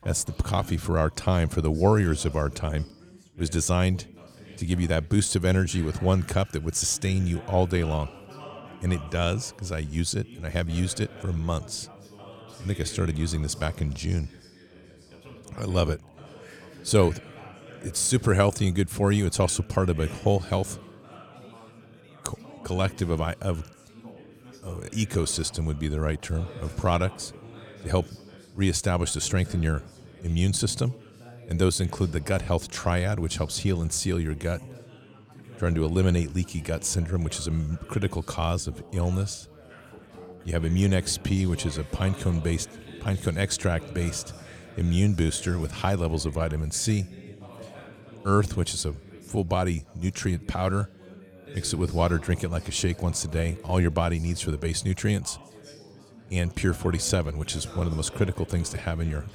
the coffee for our time for the warriors of our time it was designed to give you that boost of energy with one cup that would sustain you all day long and it does because I use it, and I have used it for months. I think I started using this back in June. I love it. So th- it's super healthy and good for you. It's also part of a whole health co- collective of, of, of ecosystem would be the right term, of products to help reestablish to strengthen your immune system, and those include the gut health triad, which helps heal and seal your gut. Trying to eliminate leaky gut syndrome, which is a critical cause of illness. You have Immune XP, which is a pinecone based pinecone extract based immune booster with high levels of vitamin C. Earth, which is a full body nutrient powder. Mix it with water, drink it like a shake once a day. All your body needs for the base nutrients, and Pure Forty Seven, which is one of the most critical things to have in your